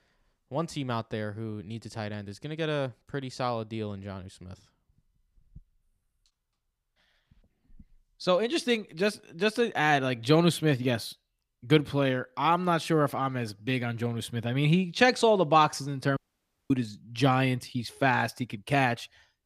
one team out there who needs a tight end is gonna get a pretty solid deal in Jonu Smith. So interesting. Just, just to add, like Jonu Smith, yes. Good player. I'm not sure if I'm as big on Jonah Smith. I mean, he checks all the boxes in terms dude is giant, he's fast, he could catch,